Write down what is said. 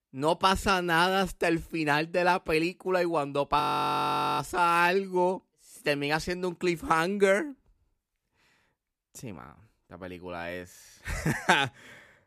no pasa nada hasta el final de la película y cuando pasa algo se termina siendo un cliffhanger encima, sí, esta película es...